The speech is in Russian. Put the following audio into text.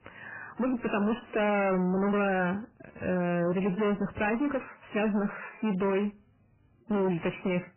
Может быть, потому что много э, религиозных праздников, связанных с едой, ну или точнее, в,